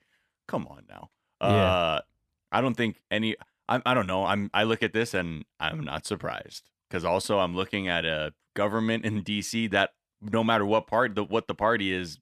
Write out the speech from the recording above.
come on now yeah. uh i don't think any i I don't know I'm I look at this and I'm not surprised cuz also I'm looking at a government in DC that no matter what part the, what the party is